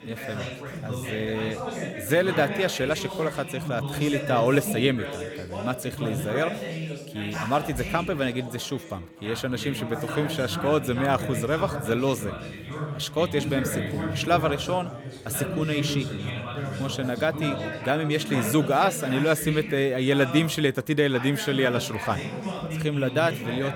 יפה מאוד. אז uh, זה לדעתי השאלה שכל אחד צריך להתחיל איתה או לסיים איתה, אני כזה, מה צריך להיזהר? כי אמרתי את זה כמה פעמים ואני אגיד את זה שוב פעם, כי יש אנשים שבטוחים שהשקעות זה 100% רווח, זה לא זה. השקעות, יש בהן סיכון. השלב הראשון, הסיכון האישי. כמו שנגעתי, גם אם יש לי זוג אס, אני לא אשים את הילדים שלי, את עתיד הילדים שלי על השולחן. צריכים לדעת